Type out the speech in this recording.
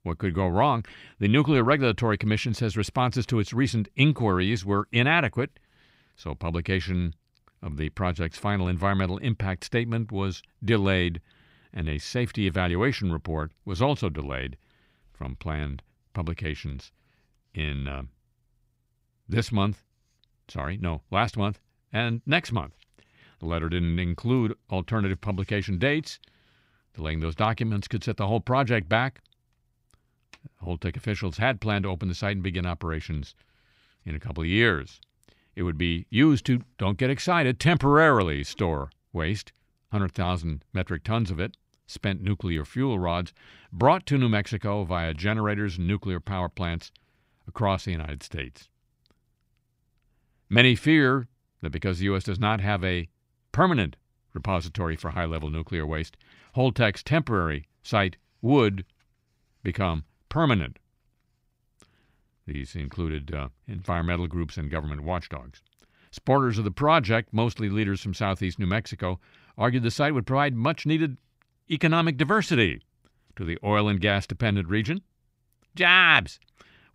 What could go wrong? The Nuclear Regulatory Commission says responses to its recent inquiries were inadequate, so publication of the project's final environmental impact statement was delayed, and a safety evaluation report was also delayed from planned publications in uh, this month, sorry, no, last month and next month. The letter didn't include alternative publication dates. Delaying those documents could set the whole project back. Holtec officials had planned to open the site and begin operations in a couple of years. It would be used to, don't get excited, temporarily store waste, 100,000 metric tons of it, spent nuclear fuel rods, brought to New Mexico via generators and nuclear power plants across the United States. Many fear that because the U.S. does not have a permanent repository for high level nuclear waste, Holtec's temporary site would become. Permanent. These included uh, environmental groups and government watchdogs. Supporters of the project, mostly leaders from southeast New Mexico, argued the site would provide much needed economic diversity to the oil and gas dependent region, jobs,